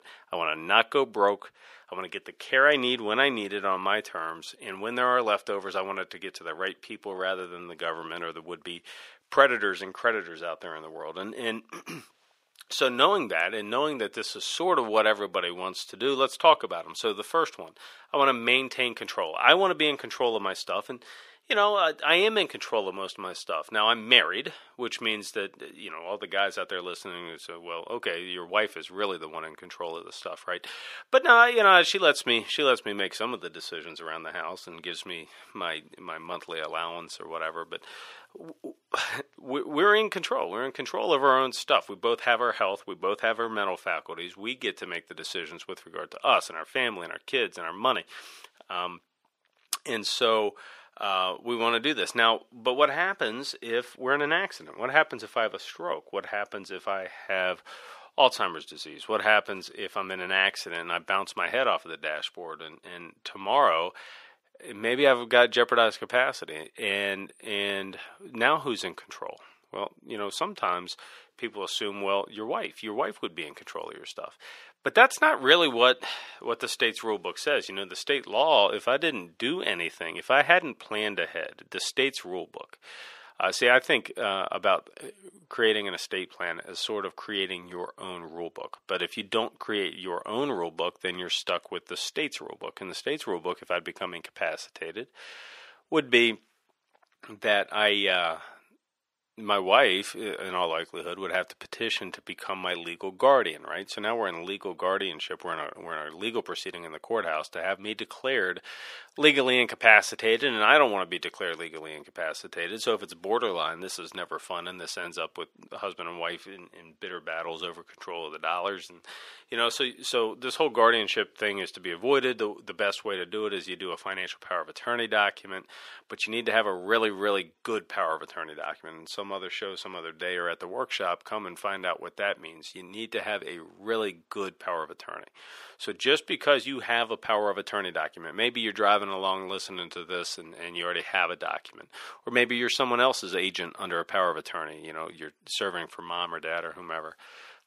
I want to not go broke. I want to get the care I need when I need it on my terms. And when there are leftovers, I want it to get to the right people rather than the government or the would-be predators and creditors out there in the world. And and So knowing that, and knowing that this is sort of what everybody wants to do, let's talk about them. So the first one, I want to maintain control. I want to be in control of my stuff, and you know, I, I am in control of most of my stuff. Now I'm married, which means that you know, all the guys out there listening say, so, "Well, okay, your wife is really the one in control of the stuff, right?" But no, you know, she lets me she lets me make some of the decisions around the house and gives me my my monthly allowance or whatever. But we're in control. We're in control of our own stuff. We both have our health. We both have our mental faculties. We get to make the decisions with regard to us and our family and our kids and our money. Um, and so uh, we want to do this. Now, but what happens if we're in an accident? What happens if I have a stroke? What happens if I have Alzheimer's disease? What happens if I'm in an accident and I bounce my head off of the dashboard and, and tomorrow maybe i've got jeopardized capacity and and now who's in control well you know sometimes people assume well your wife your wife would be in control of your stuff but that's not really what what the state's rule book says you know the state law if i didn't do anything if i hadn't planned ahead the state's rule book uh, see, I think uh, about creating an estate plan as sort of creating your own rule book. But if you don't create your own rule book, then you're stuck with the state's rulebook. And the state's rulebook, if I would become incapacitated, would be that I. Uh, my wife, in all likelihood, would have to petition to become my legal guardian right so now we 're in legal guardianship we 're in a legal proceeding in the courthouse to have me declared legally incapacitated, and i don 't want to be declared legally incapacitated so if it 's borderline, this is never fun, and this ends up with husband and wife in, in bitter battles over control of the dollars and you know so so this whole guardianship thing is to be avoided the the best way to do it is you do a financial power of attorney document, but you need to have a really really good power of attorney document and other show, some other day, or at the workshop, come and find out what that means. You need to have a really good power of attorney. So, just because you have a power of attorney document, maybe you're driving along listening to this and, and you already have a document, or maybe you're someone else's agent under a power of attorney, you know, you're serving for mom or dad or whomever.